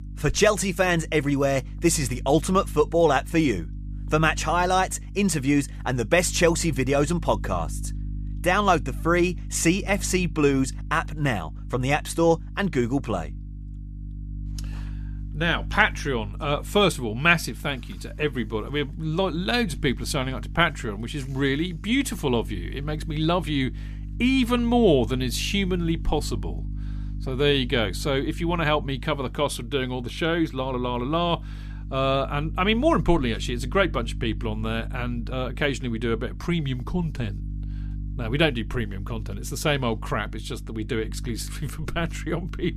For Chelsea fans everywhere, this is the ultimate football app for you for match highlights, interviews, and the best Chelsea videos and podcasts. Download the free CFC Blues app now from the App Store and Google Play. Now Patreon, uh, first of all, massive thank you to everybody. I mean, lo- loads of people are signing up to Patreon, which is really beautiful of you. It makes me love you even more than is humanly possible. So there you go. So if you want to help me cover the cost of doing all the shows, la la la la la, uh, and I mean more importantly, actually, it's a great bunch of people on there, and uh, occasionally we do a bit of premium content now we don't do premium content it's the same old crap it's just that we do it exclusively for patreon